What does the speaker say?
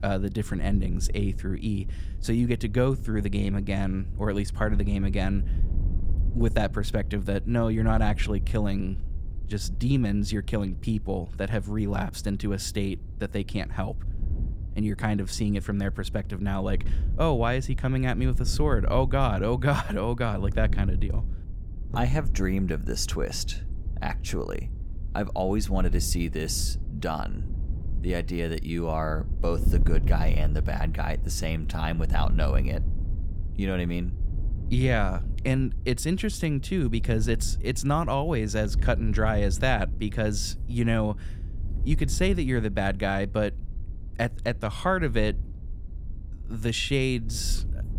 uh, the different endings, A through E. So you get to go through the game again, or at least part of the game again, with that perspective that no, you're not actually killing just demons, you're killing people that have relapsed into a state that they can't help and you're kind of seeing it from their perspective now like oh why is he coming at me with a sword oh god oh god oh god like that kind of deal i have dreamed of this twist actually i've always wanted to see this done the idea that you are both the good guy and the bad guy at the same time without knowing it you know what i mean yeah and it's interesting too because it's it's not always as cut and dry as that because you know you could say that you're the bad guy but at, at the heart of it, the shades